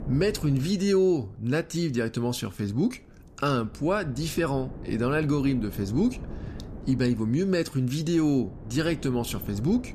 Mettre une vidéo native directement sur Facebook a un poids différent. Et dans l'algorithme de Facebook, bien il vaut mieux mettre une vidéo directement sur Facebook